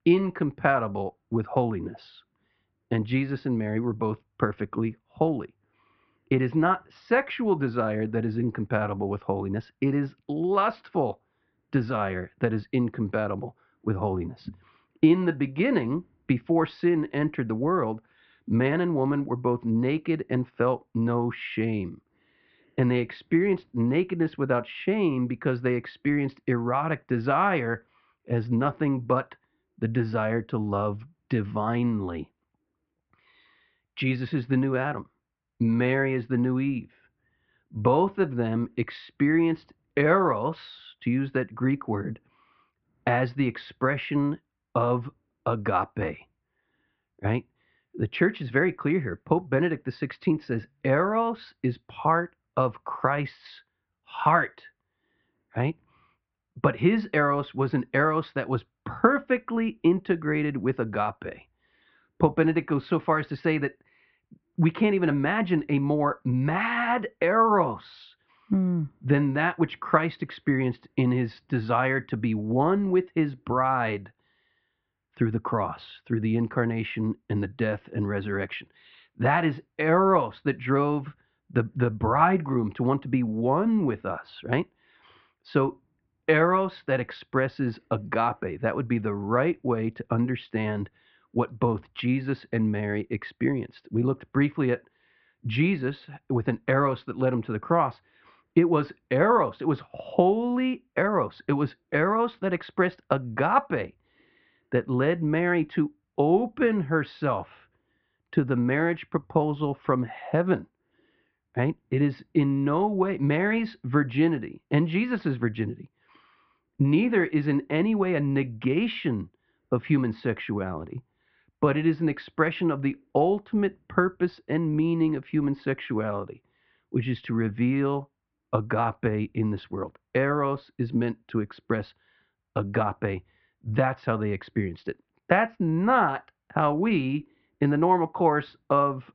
incompatible with holiness and Jesus and Mary were both perfectly holy. It is not sexual desire that is incompatible with holiness, it is lustful desire that is incompatible with holiness. In the beginning, before sin entered the world, man and woman were both naked and felt no shame. And they experienced nakedness without shame because they experienced erotic desire as nothing but the desire to love divinely. Jesus is the new Adam. Mary is the new Eve. Both of them experienced Eros, to use that Greek word, as the expression of agape. Right? The church is very clear here. Pope Benedict XVI says Eros is part of Christ's heart. Right? But his Eros was an Eros that was perfectly integrated with agape. Pope Benedict goes so far as to say that. We can't even imagine a more mad Eros mm. than that which Christ experienced in his desire to be one with his bride through the cross, through the incarnation and the death and resurrection. That is Eros that drove the, the bridegroom to want to be one with us, right? So, Eros that expresses agape, that would be the right way to understand. What both Jesus and Mary experienced, we looked briefly at Jesus with an eros that led him to the cross. It was eros. It was holy eros. It was eros that expressed agape that led Mary to open herself to the marriage proposal from heaven. Right? It is in no way Mary's virginity and Jesus's virginity. Neither is in any way a negation of human sexuality. But it is an expression of the ultimate purpose and meaning of human sexuality, which is to reveal agape in this world. Eros is meant to express agape. That's how they experienced it. That's not how we, in the normal course of